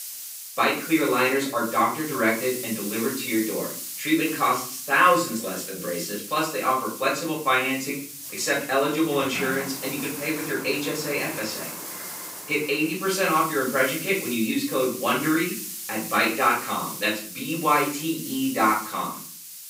bite clear aligners are doctor directed and delivered to your door treatment costs thousands less than braces plus they offer flexible financing accept eligible insurance and you can pay with your hsa fsa Get 80% off your impression kit when you use code WONDERY at That's Byte.com. That's B-Y-T-E dot